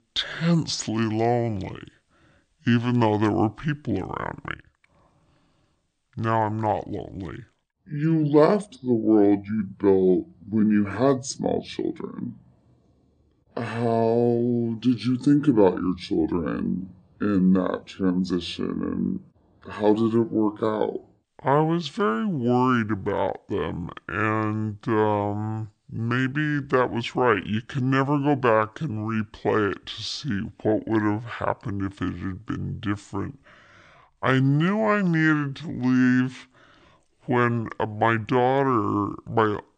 lonely, even though there were people around me. Now I'm not lonely. You left the world you'd built when you had small children. How did you think about your children in that transition and how did it work out? I was very worried about them. And um, maybe that was right. You can never go back and replay it to see what would have happened if it had been different. I knew I needed to leave when my daughter, my